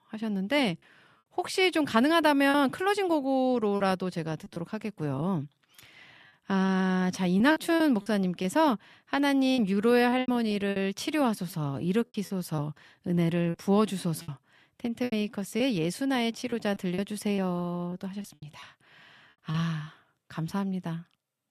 하셨는데 혹시 좀 가능하다면 클로징곡으로라도 제가 듣도록 하겠고요. 아, 자이낙춘 목사님께서 하나님 유로의 할머니를 치료하소서 일으키소서 은혜를 부어주소서 텐트메이커스의 예수나의 치료자 들려주세요또 하셨습니다. 아, 감사합니다.